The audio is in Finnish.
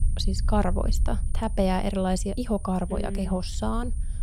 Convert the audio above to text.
siis karvoista. Että häpeää erilaisia ihokarvoja mm-hmm. kehossaan.